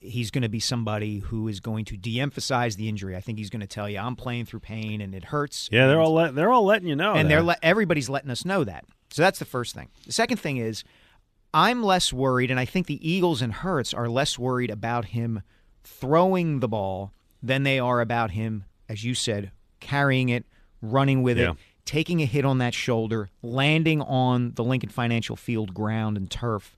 he's going to be somebody who is going to de-emphasize the injury. I think he's going to tell you, "I'm playing through pain, and it hurts." Yeah, and, they're all let, they're all letting you know, and that. they're le- everybody's letting us know that. So that's the first thing. The second thing is. I'm less worried, and I think the Eagles and Hurts are less worried about him throwing the ball than they are about him, as you said, carrying it, running with yeah. it, taking a hit on that shoulder, landing on the Lincoln Financial Field ground and turf.